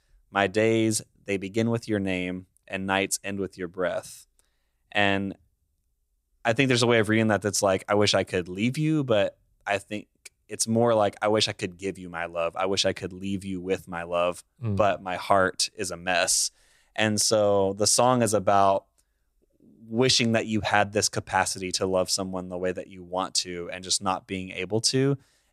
My days, they begin with your name and nights end with your breath. And I think there's a way of reading that that's like, I wish I could leave you, but I think it's more like, I wish I could give you my love. I wish I could leave you with my love, mm. but my heart is a mess. And so the song is about wishing that you had this capacity to love someone the way that you want to and just not being able to.